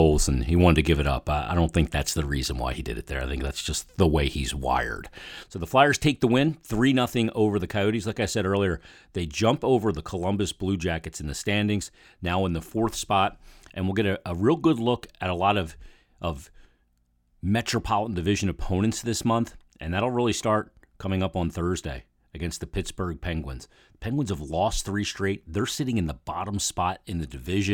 and he wanted to give it up. I don't think that's the reason why he did it there. I think that's just the way he's wired. So the Flyers take the win, three nothing over the Coyotes. Like I said earlier, they jump over the Columbus Blue Jackets in the standings now in the fourth spot, and we'll get a, a real good look at a lot of of Metropolitan Division opponents this month, and that'll really start coming up on Thursday against the Pittsburgh Penguins. The Penguins have lost three straight. They're sitting in the bottom spot in the